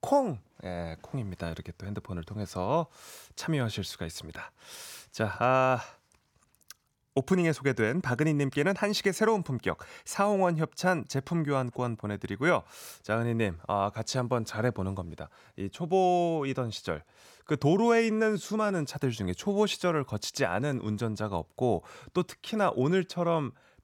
콩. 예, 네, 콩입니다. 이렇게 또 핸드폰을 통해서 참여하실 수가 있습니다. 자, 아. 오프닝에 소개된 박은희님께는 한식의 새로운 품격, 사홍원 협찬 제품교환권 보내드리고요. 자, 은희님, 아, 같이 한번 잘해보는 겁니다. 이 초보이던 시절, 그 도로에 있는 수많은 차들 중에 초보 시절을 거치지 않은 운전자가 없고, 또 특히나 오늘처럼